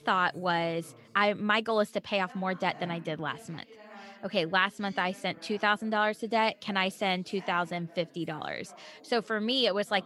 thought was I my goal is to pay off more debt than I did last month. Okay, last month I sent $2,000 to debt. Can I send $2,050? So for me, it was